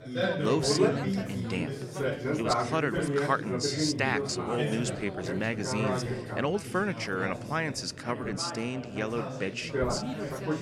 low-ceilinged and damp. It was cluttered with cartons, stacks of old newspapers and magazines, and old furniture and appliances covered in stained, yellowed bedsheets.